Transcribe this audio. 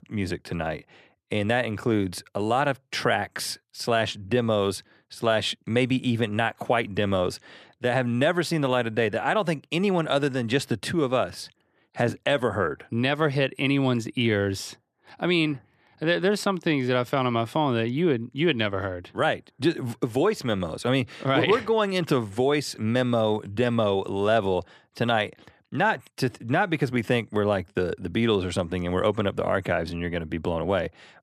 music tonight. And that includes a lot of tracks, slash demos, slash maybe even not quite demos that have never seen the light of day that I don't think anyone other than just the two of us has ever heard. Never hit anyone's ears. I mean, there, there's some things that I found on my phone that you had you had never heard. Right, just voice memos. I mean, right. we're going into voice memo demo level tonight. Not to not because we think we're like the, the Beatles or something, and we're opening up the archives and you're going to be blown away,